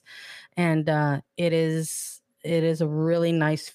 and uh, it is it is a really nice